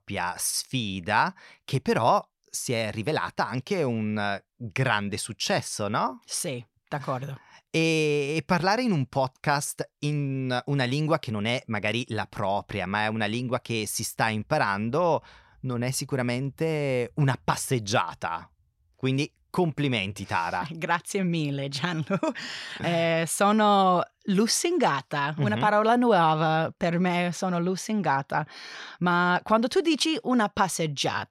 sfida, che però si è rivelata anche un grande successo, no? Sì, d'accordo. E, e parlare in un podcast in una lingua che non è magari la propria, ma è una lingua che si sta imparando, non è sicuramente una passeggiata. Quindi... Complimenti Tara. Grazie mille Gianlu. Eh, sono lussingata, una mm-hmm. parola nuova per me, sono lussingata. Ma quando tu dici una